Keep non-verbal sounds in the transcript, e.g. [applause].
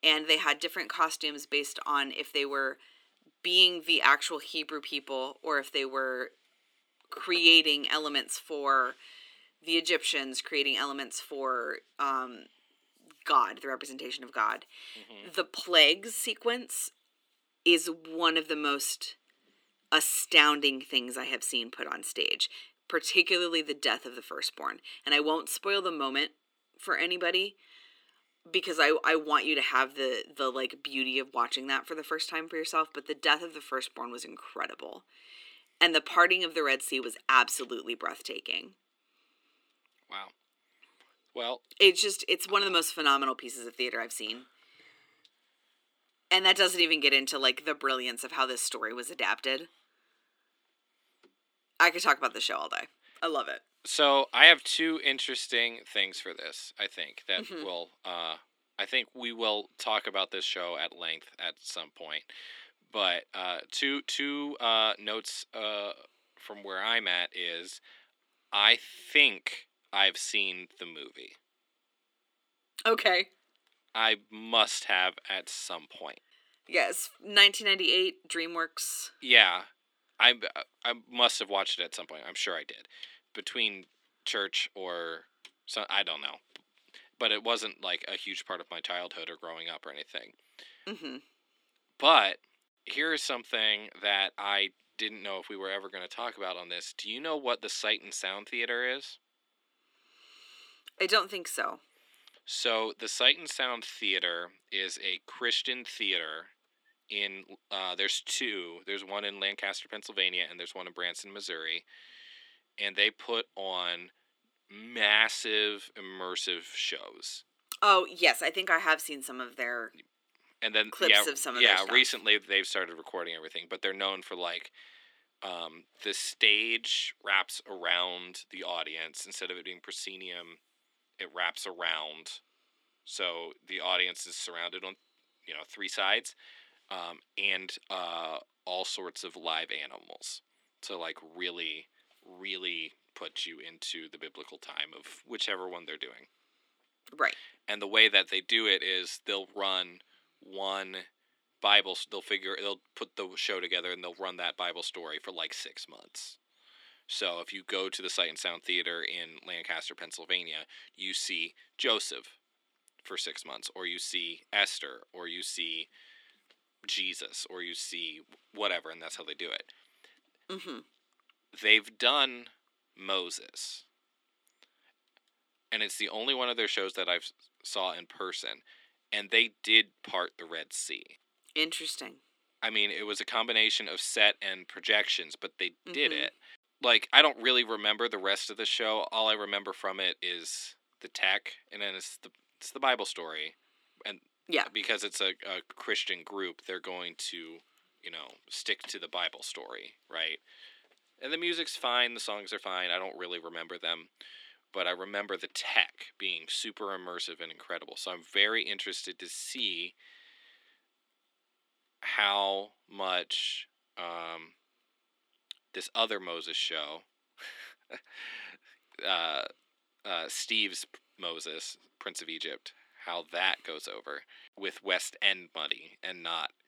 and they had different costumes based on if they were being the actual Hebrew people or if they were creating elements for the Egyptians, creating elements for um, God, the representation of God. Mm-hmm. The plagues sequence is one of the most astounding things I have seen put on stage, particularly the death of the firstborn. And I won't spoil the moment for anybody because I, I want you to have the the like beauty of watching that for the first time for yourself, but the death of the firstborn was incredible. And the parting of the Red Sea was absolutely breathtaking. Wow. well, it's just it's one of the most phenomenal pieces of theater I've seen. And that doesn't even get into like the brilliance of how this story was adapted. I could talk about the show all day. I love it. So, I have two interesting things for this, I think. That mm-hmm. will uh I think we will talk about this show at length at some point. But uh two two uh notes uh from where I'm at is I think I've seen the movie. Okay. I must have at some point. Yes, 1998 Dreamworks. Yeah. I I must have watched it at some point. I'm sure I did. Between church or some, I don't know. But it wasn't like a huge part of my childhood or growing up or anything. Mhm. But here's something that I didn't know if we were ever going to talk about on this. Do you know what the Sight and Sound Theater is? I don't think so. So, the Sight and Sound Theater is a Christian theater in uh there's two. There's one in Lancaster, Pennsylvania, and there's one in Branson, Missouri. And they put on massive immersive shows. Oh yes. I think I have seen some of their and then clips yeah, of some of Yeah their stuff. recently they've started recording everything, but they're known for like um the stage wraps around the audience. Instead of it being proscenium, it wraps around so the audience is surrounded on you know three sides. Um, and uh, all sorts of live animals to like really, really put you into the biblical time of whichever one they're doing. Right. And the way that they do it is they'll run one Bible, they'll figure, they'll put the show together and they'll run that Bible story for like six months. So if you go to the Sight and Sound theater in Lancaster, Pennsylvania, you see Joseph for six months, or you see Esther, or you see, Jesus, or you see whatever, and that's how they do it. Mm-hmm. They've done Moses, and it's the only one of their shows that I've saw in person, and they did part the Red Sea. Interesting. I mean, it was a combination of set and projections, but they mm-hmm. did it. Like I don't really remember the rest of the show. All I remember from it is the tech, and then it's the it's the Bible story, and. Yeah. because it's a, a Christian group they're going to you know stick to the Bible story right And the music's fine the songs are fine. I don't really remember them but I remember the tech being super immersive and incredible So I'm very interested to see how much um, this other Moses show [laughs] uh, uh, Steve's Moses, Prince of Egypt, how that goes over with West End money and not